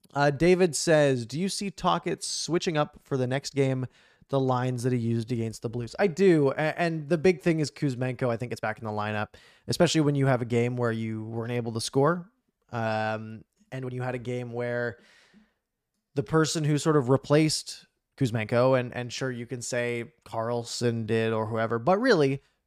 Uh David says, Do you see Talkett switching up for the next game? The lines that he used against the Blues, I do, and the big thing is Kuzmenko. I think gets back in the lineup, especially when you have a game where you weren't able to score, um, and when you had a game where the person who sort of replaced Kuzmenko, and and sure you can say Carlson did or whoever, but really